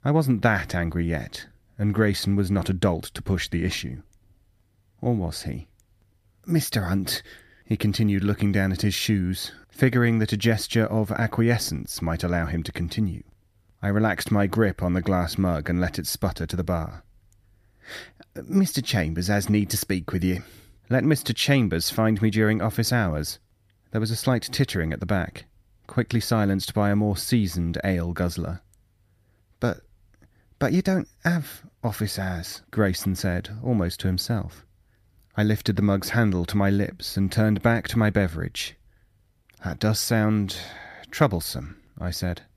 I wasn't that angry yet, and Grayson was not a dolt to push the issue. Or was he? Mr Hunt, he continued looking down at his shoes, figuring that a gesture of acquiescence might allow him to continue. I relaxed my grip on the glass mug and let it sputter to the bar. Mr Chambers has need to speak with you. Let Mr Chambers find me during office hours. There was a slight tittering at the back, quickly silenced by a more seasoned ale guzzler. But but you don't have office hours, Grayson said, almost to himself. I lifted the mug's handle to my lips and turned back to my beverage. That does sound troublesome, I said.